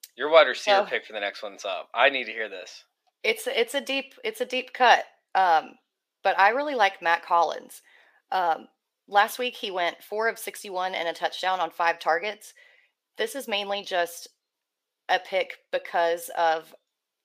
Your wider receiver oh. pick for the next one's up. I need to hear this. It's it's a deep it's a deep cut, um, but I really like Matt Collins. Um, last week he went four of sixty one and a touchdown on five targets this is mainly just a pick because of